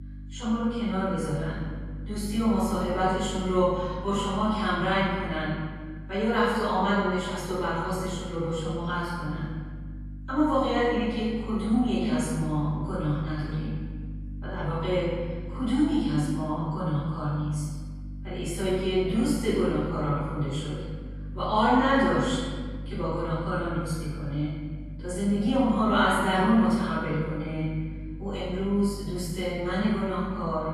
شما رو کنار بذارن، دوستی و مصاحبتشون رو با شما کمرنگ کنن و یا رفت و آمد و نشست و برخواستشون رو با شما قطع کنن. اما واقعیت اینه که کدوم یک از ما گناه نداریم و در واقع کدوم که از ما گناهکار نیست ولی عیسی که دوست گناهکاران خونده شد و آر نداشت که با گناهکاران دوستی کنه تا زندگی اونها رو از درون متحول کنه او امروز دوست من گناهکار